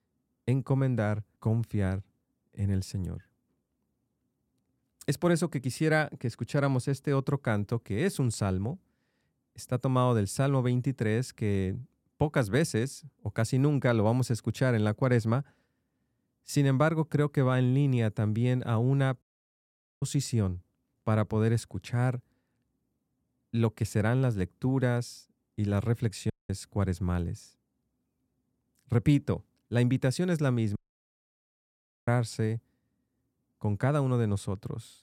encomendar, confiar en el Señor. Es por eso que quisiera que escucháramos este otro canto que es un salmo, está tomado del Salmo 23 que pocas veces o casi nunca lo vamos a escuchar en la cuaresma, sin embargo creo que va en línea también a una predisposición para poder escuchar lo que serán las lecturas y las reflexiones cuaresmales. Repito, la invitación es la misma, encontrarse con cada uno de nosotros,